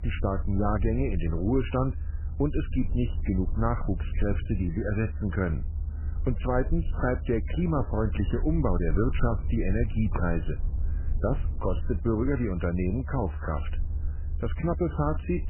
Jahrgänge in den Ruhestand und es gibt nicht genug Nachwuchskräfte, die sie ersetzen können. Und zweitens treibt der klimafreundliche Umbau der Wirtschaft die Energiepreise. Das kostet Bürger wie Unternehmen Kaufkraft. Das knappe Fazit